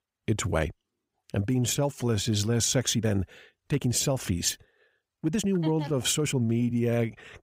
its way and being selfless is less sexy than taking selfies with this new world of social media